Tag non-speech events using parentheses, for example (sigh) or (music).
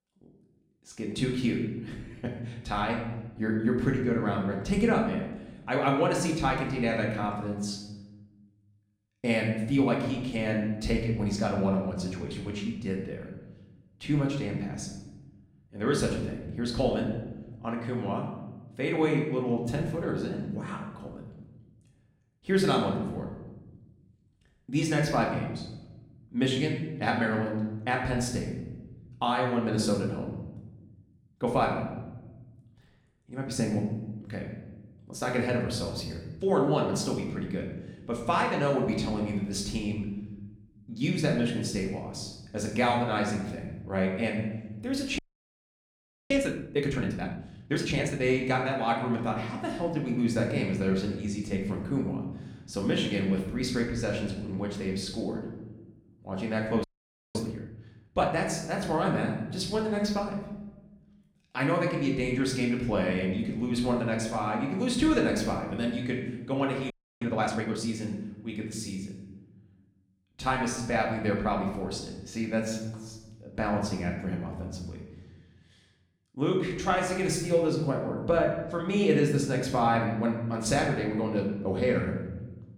It's getting too cute. (laughs) Ty, you're you're pretty good around the rim. Take it up, man. I, I want to see Ty continue to have that confidence and feel like he can take it when he's got a one on one situation, which he did there. Too much damn passing. And there is such a thing. Here's Coleman. On a fade fadeaway little ten footer is in. Wow, Coleman. Here's what I'm looking for: these next five games, Michigan at Maryland, at Penn State, Iowa and Minnesota at home, go five and zero. You might be saying, "Well, okay, let's not get ahead of ourselves here." Four and one would still be pretty good, but five and zero would be telling me that this team used that Michigan State loss as a galvanizing thing, right? And there's a chance that it could turn into that. There's a chance that they got in that locker room and thought, how the hell did we lose that game? Is there was an easy take from Kumwa. So, Michigan, with three straight possessions in which they have scored, watching that closely here. But that's that's where I'm at. Just win the next five. I know that can be a dangerous game to play, and you could lose one of the next five. You could lose two of the next five, and then you could go on a heater the last regular season, week of the season. Time misses badly there, probably forced it. See, that's, that's a balancing act for him offensively luke tries to get a steal doesn't quite work but for me it is this next five and when on saturday we're going to o'hare